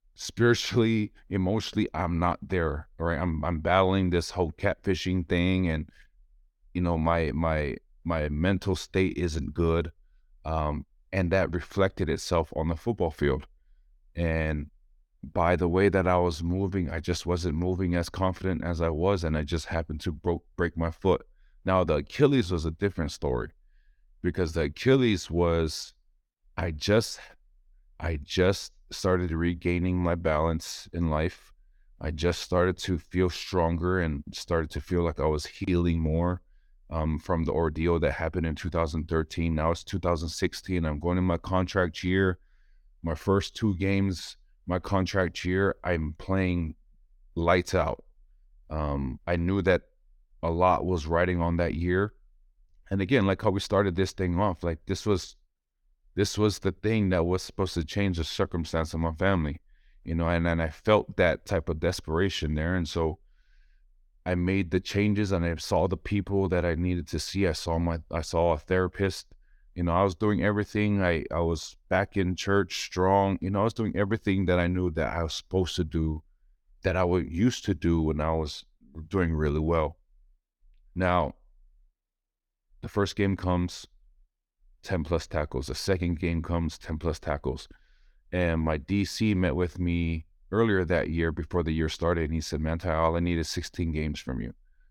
spiritually emotionally i'm not there right i'm i'm battling this whole catfishing thing and you know my my my mental state isn't good um and that reflected itself on the football field and by the way that i was moving i just wasn't moving as confident as i was and i just happened to broke break my foot now the achilles was a different story because the achilles was i just i just Started regaining my balance in life. I just started to feel stronger and started to feel like I was healing more um, from the ordeal that happened in 2013. Now it's 2016. I'm going in my contract year, my first two games, my contract year. I'm playing lights out. Um, I knew that a lot was riding on that year. And again, like how we started this thing off, like this was. This was the thing that was supposed to change the circumstance of my family. You know, and, and I felt that type of desperation there. And so I made the changes and I saw the people that I needed to see. I saw my I saw a therapist. You know, I was doing everything. I, I was back in church, strong, you know, I was doing everything that I knew that I was supposed to do, that I would used to do when I was doing really well. Now, the first game comes. 10 plus tackles. The second game comes, 10 plus tackles. And my DC met with me earlier that year before the year started. And he said, Manti, all I need is 16 games from you.